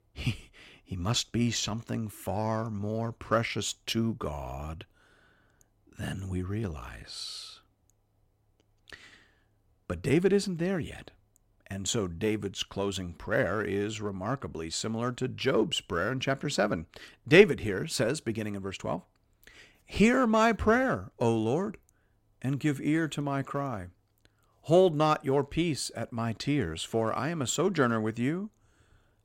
he must be something far more precious to god than we realize. but david isn't there yet and so david's closing prayer is remarkably similar to job's prayer in chapter 7 david here says beginning in verse 12. hear my prayer o lord and give ear to my cry hold not your peace at my tears for i am a sojourner with you